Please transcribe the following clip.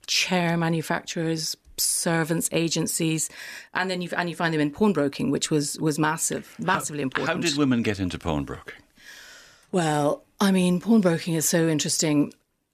chair manufacturers, servants' agencies, and then you and you find them in pawnbroking, which was was massive, massively how, important. How did women get into pawnbroking? Well, I mean, pawnbroking is so interesting.